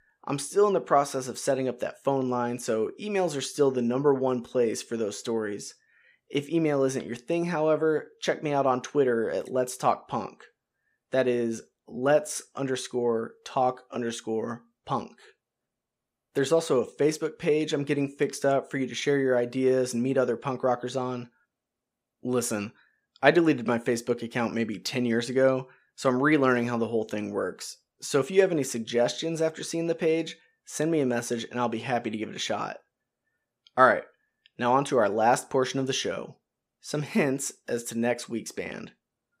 I'm still in the process of setting up that phone line, so emails are still the number one place for those stories. If email isn't your thing, however, check me out on Twitter at Let's Talk Punk. That is, let's underscore talk underscore punk. There's also a Facebook page I'm getting fixed up for you to share your ideas and meet other punk rockers on. Listen, I deleted my Facebook account maybe 10 years ago, so I'm relearning how the whole thing works. So, if you have any suggestions after seeing the page, send me a message and I'll be happy to give it a shot. Alright, now on to our last portion of the show some hints as to next week's band.